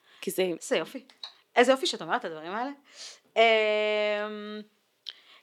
כי זה, איזה יופי, איזה יופי שאת אומרת את הדברים האלה.